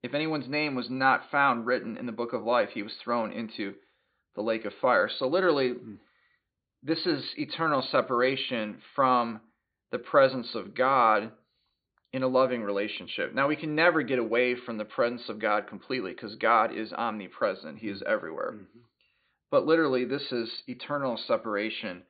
If anyone's name was not found written in the book of life, he was thrown into the lake of fire. So, literally, mm-hmm. this is eternal separation from the presence of God in a loving relationship. Now, we can never get away from the presence of God completely because God is omnipresent, He mm-hmm. is everywhere. Mm-hmm. But literally, this is eternal separation